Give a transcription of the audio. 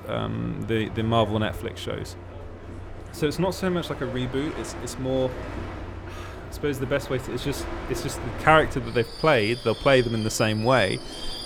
um, the, the Marvel Netflix shows. So it's not so much like a reboot, it's, it's more, I suppose, the best way to. It's just, it's just the character that they've played, they'll play them in the same way.